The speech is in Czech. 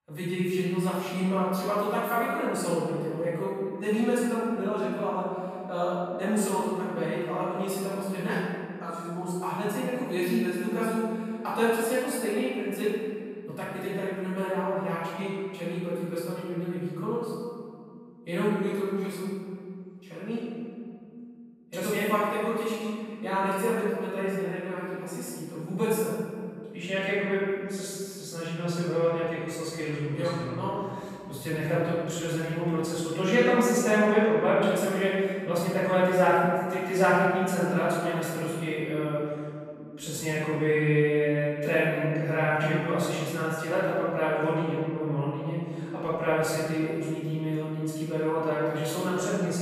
vidějí všechno za vším a třeba to tak fakt jako nemuselo být, jo, jako nevíme, co tam kůdela řekl, ale uh, nemuselo to tak být, ale oni si to prostě hned a, a hned se jim jako věří bez důkazů a to je přesně jako stejný princip, no tak my teď tady budeme hrávat hráčky černý pleti bez toho, než by měli výkonnost, jenom kvůli tomu, že jsou černý, je česně? to fakt jako těžký, já nechci, aby jsme tady zněli jako nějaký rasisti, to vůbec ne, Spíš nějaký jakoby, se, se, snažíme asi obhávat nějaký jako selský rozum. Prostě, jo, no. no. prostě nechat to přirozenému procesu. To, že je tam systémový problém, četl že vlastně takové ty, zách, ty, ty záchytný centra, co mají na starosti uh, přesně jakoby trénink hráček uh-huh. do asi 16 let a pak právě v Londýně, mluvím o Londýně, a pak právě si ty různý týmy londýnský berou a tak, takže jsou na